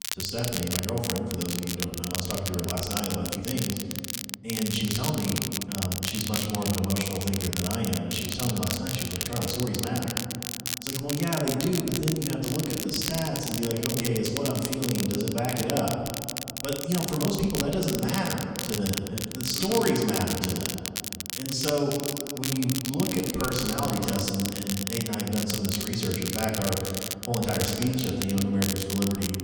to Stephanie, my girlfriend, for those of you who don't know, I was talking to her last night about a few things. And she was telling me um, she's much more of an emotional thinker than I am. And she was telling me last night, she was like, Charlie, stories matter. I was like, well, yeah, they do. But then you have to look at the stats and be like, OK, is what I'm feeling. Does it back it up? But you know, for most people, that doesn't matter to them. It, the stories mm-hmm. matter to them, and so when you look at personality tests, and, and Nate and I have done some of this research. In fact, our whole entire speech at the Young Americans for Liberty